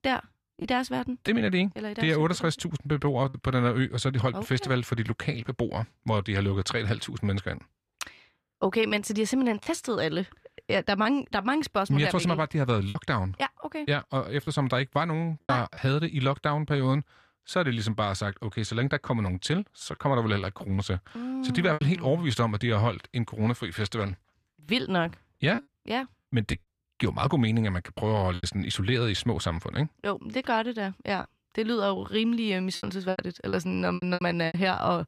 der i deres verden. Det mener de ikke. Det er 68.000 beboere på den her ø, og så har de holdt okay, en festival yeah. for de lokale beboere, hvor de har lukket 3.500 mennesker ind. Okay, men så de har simpelthen testet alle? Ja, der, er mange, der, er mange, spørgsmål. Men jeg, derfor, jeg tror simpelthen ikke? bare, at de har været i lockdown. Ja, okay. Ja, og eftersom der ikke var nogen, der Nej. havde det i lockdown-perioden, så er det ligesom bare sagt, okay, så længe der kommer nogen til, så kommer der vel heller ikke corona til. Mm. Så de er i hvert fald helt overbeviste om, at de har holdt en coronafri festival. Vildt nok. Ja? Ja. Men det giver meget god mening, at man kan prøve at holde det sådan isoleret i små samfund, ikke? Jo, det gør det da, ja. Det lyder jo rimelig eh, misundelsesværdigt, når, man, når man er her og